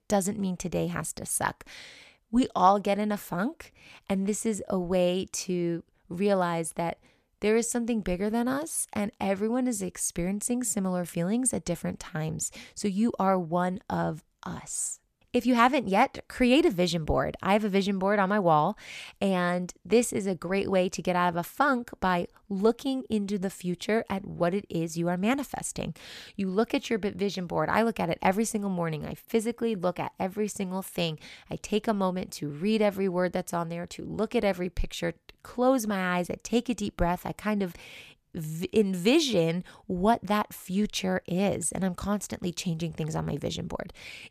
doesn't mean today has to suck. We all get in a funk, and this is a way to realize that there is something bigger than us and everyone is experiencing similar feelings at different times. So you are one of us if you haven't yet create a vision board i have a vision board on my wall and this is a great way to get out of a funk by looking into the future at what it is you are manifesting you look at your vision board i look at it every single morning i physically look at every single thing i take a moment to read every word that's on there to look at every picture close my eyes i take a deep breath i kind of V- envision what that future is. And I'm constantly changing things on my vision board.